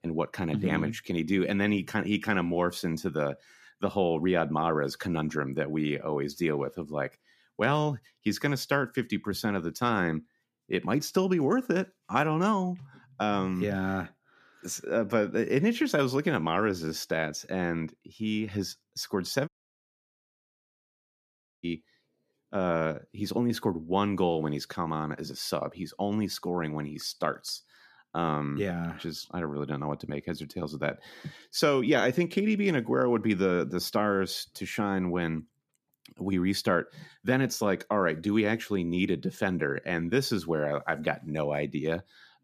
and what kind of Mm -hmm. damage can he do? And then he kind he kind of morphs into the. The whole Riyad Mahrez conundrum that we always deal with of like, well, he's going to start fifty percent of the time. It might still be worth it. I don't know. Um, yeah, but in interest, I was looking at Mahrez's stats, and he has scored seven uh, he's only scored one goal when he's come on as a sub. He's only scoring when he starts. Um, yeah, which is, I don't really don't know what to make heads or tails of that. So yeah, I think KDB and Agüero would be the the stars to shine when we restart. Then it's like, all right, do we actually need a defender? And this is where I, I've got no idea